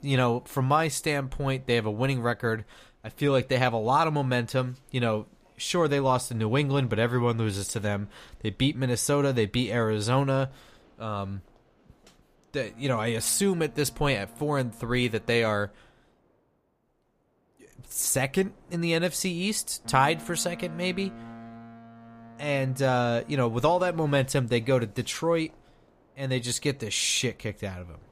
You know, from my standpoint, they have a winning record. I feel like they have a lot of momentum. You know, sure they lost to New England, but everyone loses to them. They beat Minnesota, they beat Arizona. Um they, you know, I assume at this point at four and three that they are. Second in the NFC East, tied for second maybe, and uh, you know with all that momentum, they go to Detroit, and they just get the shit kicked out of them.